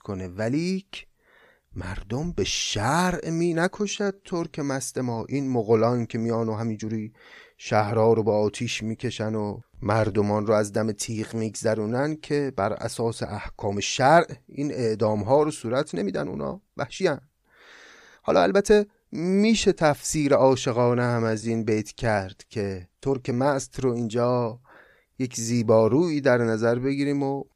کنه ولی مردم به شرع می نکشد طور که مست ما این مغلان که میان و همینجوری شهرها رو با آتیش میکشن و مردمان رو از دم تیغ میگذرونن که بر اساس احکام شرع این اعدام ها رو صورت نمیدن اونا وحشی هم. حالا البته میشه تفسیر عاشقانه هم از این بیت کرد که ترک مست رو اینجا یک زیبارویی در نظر بگیریم و